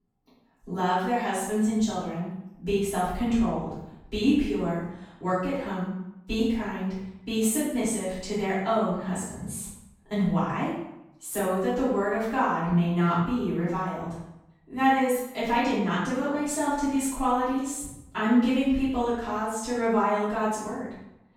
Love their husbands and children, be self controlled be pure work at home be kind be submissive to their own husbands and why so that the word of god may not be reviled that is if i did not devote myself to these qualities i'm giving people a cause to revile god's word